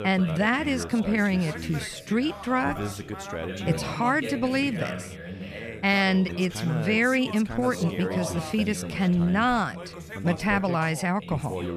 And that is comparing it to street drugs. It's hard to believe this. And it's very important because the fetus cannot metabolize alcohol.